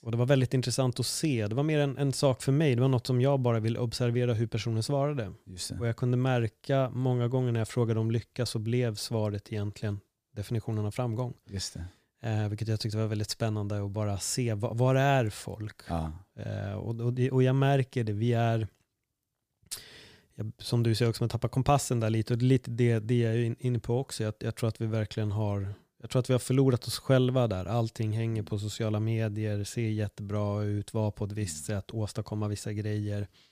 och Det var väldigt intressant att se. Det var mer en, en sak för mig. Det var något som jag bara vill observera hur personen svarade. Just det. och Jag kunde märka många gånger när jag frågade om lycka så blev svaret egentligen definitionen av framgång. Just det. Eh, vilket jag tyckte var väldigt spännande att bara se. Var, var är folk? Ah. Eh, och, och, och jag märker det. Vi är, jag, som du säger också, man tappar kompassen där lite. Och lite det är lite det jag är inne på också. Jag, jag tror att vi verkligen har jag tror att vi har förlorat oss själva där. Allting hänger på sociala medier, ser jättebra ut, var på ett visst mm. sätt, åstadkomma vissa grejer.